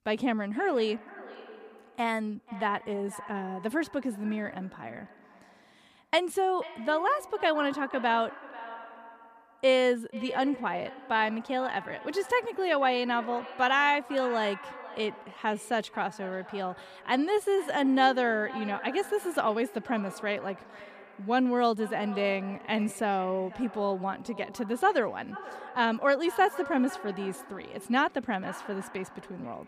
by Cameron Hurley, and that is uh, the first book is the Mirror Empire. And so the last book I want to talk about is the Unquiet by Michaela Everett, which is technically a YA novel, but I feel like. It has such crossover appeal. And this is another, you know, I guess this is always the premise, right? Like one world is ending, and so people want to get to this other one. Um, or at least that's the premise for these three. It's not the premise for the space between